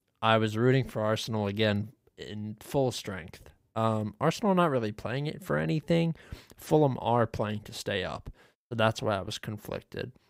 i was rooting for arsenal again in full strength um arsenal not really playing it for anything fulham are playing to stay up so That's why I was conflicted.